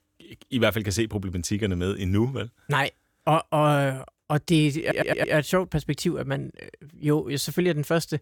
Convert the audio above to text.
i hvert fald kan se problematikkerne med endnu, vel? Nej, og... og og det er et sjovt perspektiv, at man jo selvfølgelig er den første